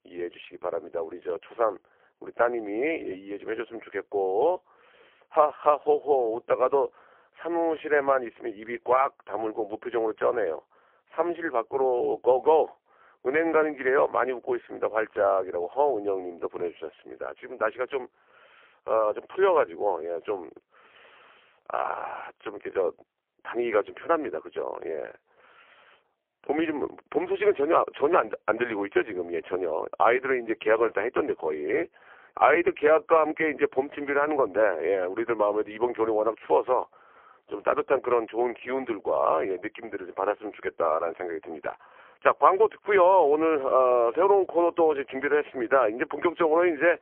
이해해 주시기 바랍니다 우리 저초삼 우리 따님이 이해 좀 해줬으면 좋겠고 하하 호호 웃다가도 사무실에만 있으면 입이 꽉다물고 무표정으로 쩌네요. 사무실 밖으로 go 은행 가는 길에요. 많이 웃고 있습니다 활짝이라고 허은영님도 보내주셨습니다. 지금 날씨가 좀좀 어, 좀 풀려가지고 좀아좀 예, 아, 좀 이렇게 저 다니기가 좀 편합니다. 그죠? 예 봄이 좀봄 소식은 전혀 전혀 안, 안 들리고 있죠 지금 예 전혀 아이들은 이제 계약을 다 했던데 거의 아이들 계약과 함께 이제 봄 준비를 하는 건데 예 우리들 마음에도 이번 겨울이 워낙 추워서 좀 따뜻한 그런 좋은 기운들과 예, 느낌들을 좀 받았으면 좋겠다라는 생각이 듭니다. 자 광고 듣고요. 오늘 어, 새로운 코너 또 준비를 했습니다. 이제 본격적으로 이제